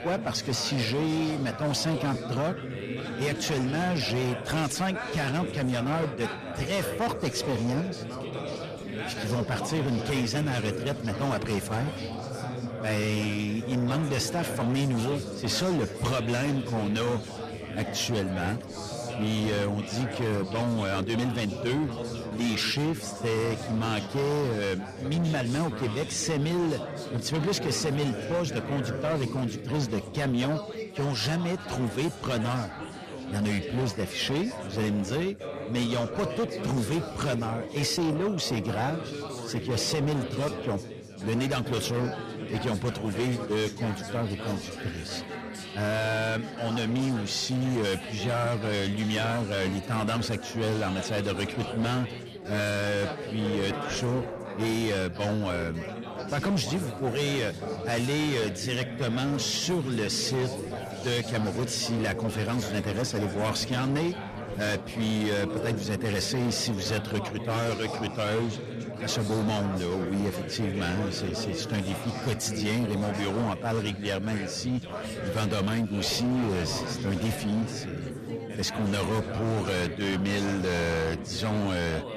parce que si j'ai mettons 50 trucks et actuellement j'ai 35-40 camionneurs de très forte expérience puis qui vont partir une quinzaine à retraite mettons après fête. Ben, il manque de staff formé nouveau. C'est ça le problème qu'on a actuellement. Puis, euh, on dit que, bon, euh, en 2022, les chiffres, c'était qu'il manquait euh, minimalement au Québec 000, un petit peu plus que mille postes de conducteurs et conductrices de camions qui n'ont jamais trouvé preneur. Il y en a eu plus d'affichés, vous allez me dire, mais ils n'ont pas tous trouvé preneur. Et c'est là où c'est grave, c'est qu'il y a mille trucks qui ont le nez dans le clôture et qui n'ont pas trouvé de conducteurs et conductrices. Euh, on a mis aussi euh, plusieurs euh, lumières, euh, les tendances actuelles en matière de recrutement, euh, puis euh, tout ça. Et euh, bon, euh, ben, comme je dis, vous pourrez euh, aller euh, directement sur le site de Cameroun si la conférence vous intéresse, allez voir ce qu'il y en est, euh, puis euh, peut-être vous intéresser si vous êtes recruteur, recruteuse. À ce beau monde-là, oui effectivement, c'est, c'est, c'est un défi quotidien. Raymond Bureau en parle régulièrement ici, Yvan Domingue aussi. C'est, c'est un défi. C'est qu'est-ce qu'on aura pour 2000, euh, disons euh, 2024,